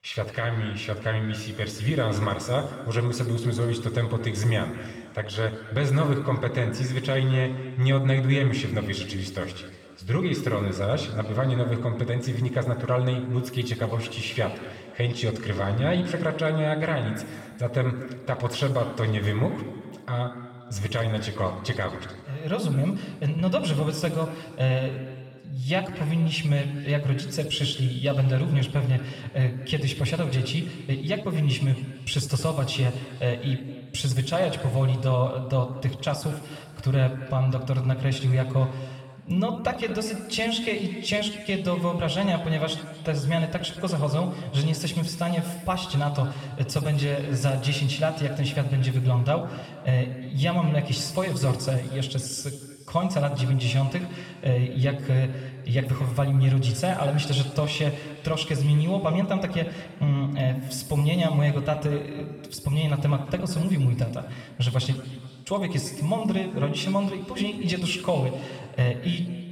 świadkami, świadkami misji Perseverance z Marsa, możemy sobie usmysłowić to tempo tych zmian. Także bez nowych kompetencji zwyczajnie nie odnajdujemy się w nowej rzeczywistości. Z drugiej strony zaś nabywanie nowych kompetencji wynika z naturalnej ludzkiej ciekawości świata, chęci odkrywania i przekraczania granic. Zatem ta potrzeba to nie wymóg, a zwyczajna cieko- ciekawość. Rozumiem. No dobrze, wobec tego... Yy... Jak powinniśmy, jak rodzice przyszli, ja będę również pewnie kiedyś posiadał dzieci, jak powinniśmy przystosować je i przyzwyczajać powoli do, do tych czasów, które pan doktor nakreślił jako no takie dosyć ciężkie i ciężkie do wyobrażenia, ponieważ te zmiany tak szybko zachodzą, że nie jesteśmy w stanie wpaść na to, co będzie za 10 lat, jak ten świat będzie wyglądał. Ja mam jakieś swoje wzorce jeszcze z Końca lat 90. Jak, jak wychowywali mnie rodzice, ale myślę, że to się troszkę zmieniło. Pamiętam takie mm, wspomnienia mojego taty, wspomnienie na temat tego, co mówił mój tata, że właśnie człowiek jest mądry, rodzi się mądry i później idzie do szkoły. I